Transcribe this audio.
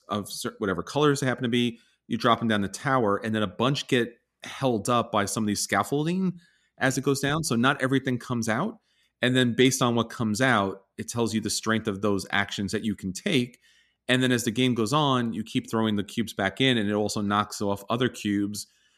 of whatever colors they happen to be you drop them down the tower and then a bunch get held up by some of these scaffolding as it goes down so not everything comes out and then, based on what comes out, it tells you the strength of those actions that you can take. And then, as the game goes on, you keep throwing the cubes back in and it also knocks off other cubes.